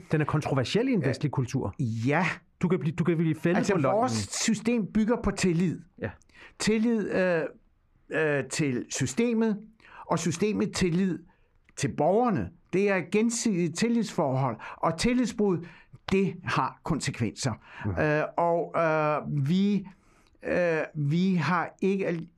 Den er kontroversiel i en vestlig Æ, kultur. Ja. Du kan blive, blive fældet altså på løgnen. Altså, vores system bygger på tillid. Ja. Tillid øh, øh, til systemet, og systemet tillid til borgerne. Det er gensidigt tillidsforhold, og tillidsbrud, det har konsekvenser. Mm-hmm. Øh, og øh, vi, øh, vi har ikke